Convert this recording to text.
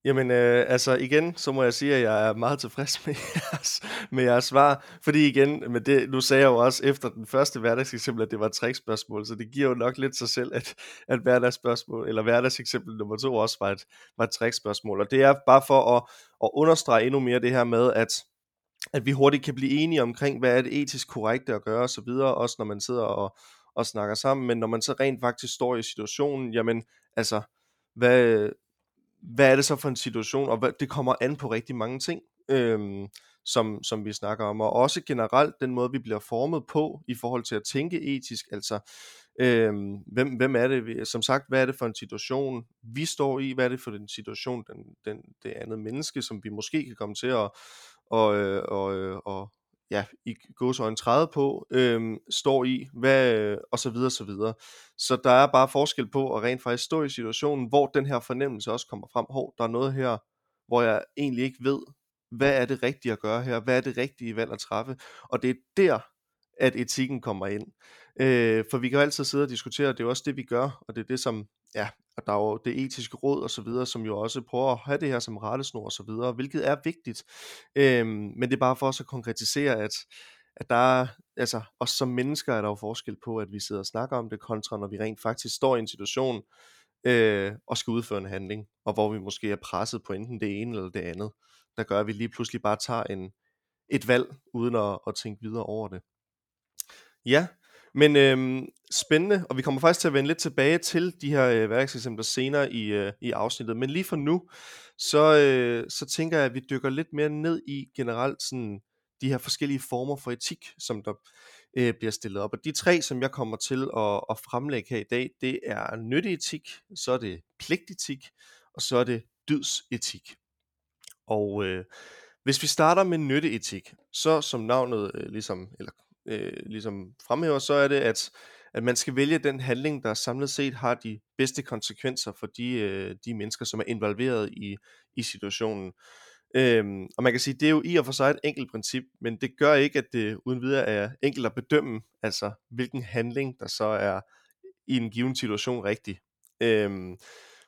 Jamen øh, altså igen, så må jeg sige, at jeg er meget tilfreds med jeres, med jeres svar. Fordi igen, med det. Nu sagde jeg jo også efter den første hverdagseksempel, at det var et trækspørgsmål. Så det giver jo nok lidt sig selv, at, at hverdagsspørgsmål, eller hverdagseksempel nummer to også var et, var et trækspørgsmål. Og det er bare for at, at understrege endnu mere det her med, at at vi hurtigt kan blive enige omkring, hvad er det etisk korrekte at gøre osv., og også når man sidder og, og snakker sammen. Men når man så rent faktisk står i situationen, jamen altså, hvad. Hvad er det så for en situation? Og det kommer an på rigtig mange ting, øhm, som, som vi snakker om. Og også generelt den måde, vi bliver formet på i forhold til at tænke etisk. Altså, øhm, hvem, hvem er det? Som sagt, hvad er det for en situation, vi står i? Hvad er det for en situation, den, den, det andet menneske, som vi måske kan komme til at... Og, og, og, og Ja, i en træde på, øhm, står i, hvad, øh, og så videre, så videre. Så der er bare forskel på at rent faktisk stå i situationen, hvor den her fornemmelse også kommer frem, hvor der er noget her, hvor jeg egentlig ikke ved, hvad er det rigtige at gøre her, hvad er det rigtige valg at træffe, og det er der, at etikken kommer ind. Øh, for vi kan jo altid sidde og diskutere, og det er jo også det, vi gør, og det er det, som ja, og der er jo det etiske råd og så videre, som jo også prøver at have det her som rettesnor og så videre, hvilket er vigtigt. Øhm, men det er bare for os at konkretisere, at, at der er, altså os som mennesker er der jo forskel på, at vi sidder og snakker om det kontra, når vi rent faktisk står i en situation øh, og skal udføre en handling, og hvor vi måske er presset på enten det ene eller det andet, der gør, at vi lige pludselig bare tager en, et valg, uden at, at tænke videre over det. Ja, men øh, spændende, og vi kommer faktisk til at vende lidt tilbage til de her øh, eksempler senere i, øh, i afsnittet. Men lige for nu, så øh, så tænker jeg, at vi dykker lidt mere ned i generelt sådan, de her forskellige former for etik, som der øh, bliver stillet op. Og de tre, som jeg kommer til at, at fremlægge her i dag, det er nytteetik, så er det pligtetik, og så er det dydsetik. Og øh, hvis vi starter med nytteetik, så som navnet øh, ligesom... Eller Øh, ligesom fremhæver, så er det, at, at man skal vælge den handling, der samlet set har de bedste konsekvenser for de, øh, de mennesker, som er involveret i, i situationen. Øhm, og man kan sige, at det er jo i og for sig et enkelt princip, men det gør ikke, at det uden videre er enkelt at bedømme, altså hvilken handling, der så er i en given situation rigtig. Øhm,